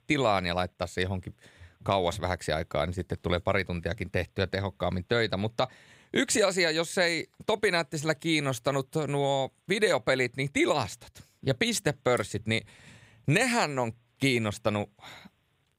tilaan ja laittaa se johonkin kauas vähäksi aikaa, niin sitten tulee pari tuntiakin tehtyä tehokkaammin töitä, mutta... Yksi asia, jos ei Topi kiinnostanut nuo videopelit, niin tilastot ja pistepörssit, niin nehän on kiinnostanut,